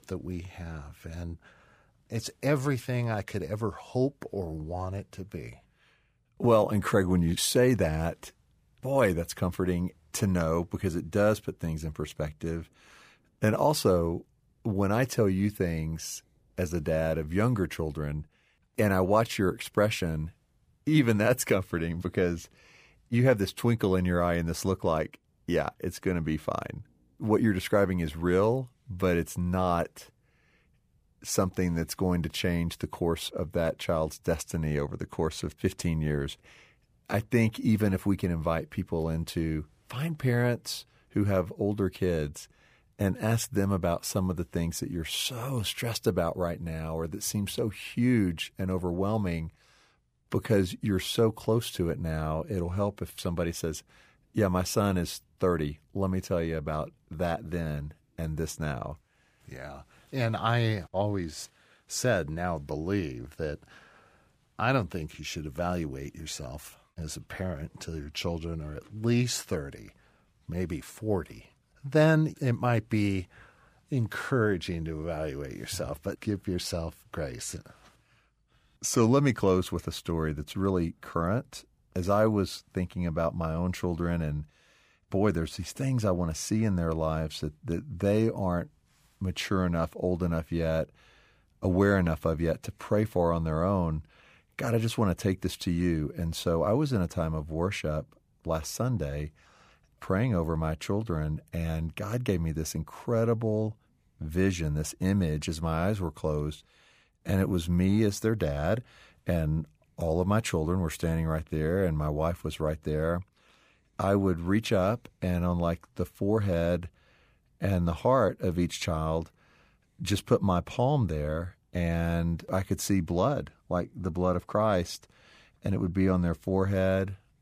that we have. And it's everything I could ever hope or want it to be. Well, and Craig, when you say that, boy, that's comforting to know because it does put things in perspective. And also, when I tell you things as a dad of younger children and I watch your expression, even that's comforting because you have this twinkle in your eye and this look like, yeah, it's going to be fine. What you're describing is real, but it's not something that's going to change the course of that child's destiny over the course of 15 years. I think even if we can invite people into find parents who have older kids and ask them about some of the things that you're so stressed about right now or that seem so huge and overwhelming because you're so close to it now, it'll help if somebody says, Yeah, my son is 30. Let me tell you about that then and this now. Yeah. And I always said, now believe that I don't think you should evaluate yourself as a parent until your children are at least 30, maybe 40. Then it might be encouraging to evaluate yourself, but give yourself grace. So let me close with a story that's really current as i was thinking about my own children and boy there's these things i want to see in their lives that, that they aren't mature enough old enough yet aware enough of yet to pray for on their own god i just want to take this to you and so i was in a time of worship last sunday praying over my children and god gave me this incredible vision this image as my eyes were closed and it was me as their dad and all of my children were standing right there and my wife was right there i would reach up and on like the forehead and the heart of each child just put my palm there and i could see blood like the blood of christ and it would be on their forehead